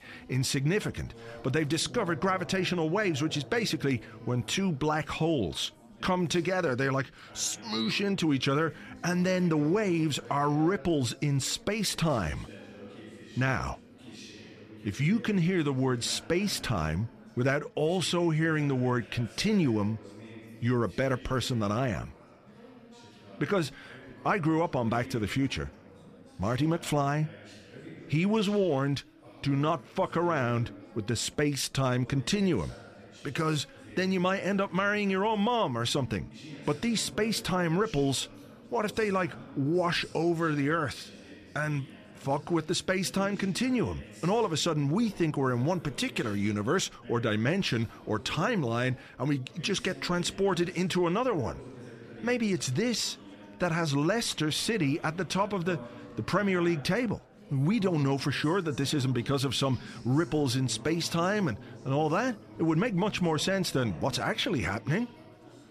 insignificant. But they've discovered gravitational waves, which is basically when two black holes come together, they like smoosh into each other. And then the waves are ripples in space time. Now, if you can hear the word space time without also hearing the word continuum, you're a better person than I am. Because I grew up on Back to the Future. Marty McFly, he was warned do not fuck around with the space time continuum. Because then you might end up marrying your own mom or something. But these space time ripples, what if they like wash over the earth and fuck with the space time continuum? And all of a sudden we think we're in one particular universe or dimension or timeline and we just get transported into another one. Maybe it's this. That has Leicester City at the top of the, the Premier League table. We don't know for sure that this isn't because of some ripples in space time and, and all that. It would make much more sense than what's actually happening.